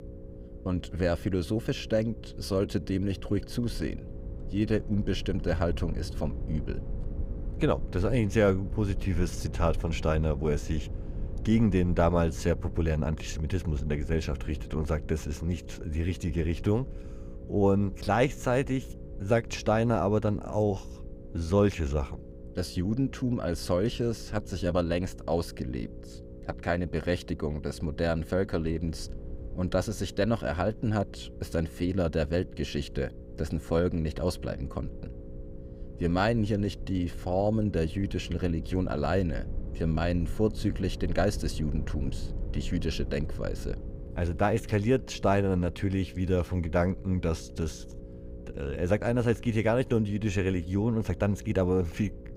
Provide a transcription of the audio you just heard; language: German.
Und wer philosophisch denkt, sollte dem nicht ruhig zusehen. Jede unbestimmte Haltung ist vom Übel. Genau, das ist eigentlich ein sehr positives Zitat von Steiner, wo er sich gegen den damals sehr populären Antisemitismus in der Gesellschaft richtet und sagt, das ist nicht die richtige Richtung. Und gleichzeitig sagt Steiner aber dann auch solche Sachen. Das Judentum als solches hat sich aber längst ausgelebt, hat keine Berechtigung des modernen Völkerlebens und dass es sich dennoch erhalten hat, ist ein Fehler der Weltgeschichte, dessen Folgen nicht ausbleiben konnten. Wir meinen hier nicht die Formen der jüdischen Religion alleine, wir meinen vorzüglich den Geist des Judentums, die jüdische Denkweise. Also da eskaliert Steiner natürlich wieder vom Gedanken, dass das... Er sagt einerseits, es geht hier gar nicht nur um die jüdische Religion und sagt dann, es geht aber um viel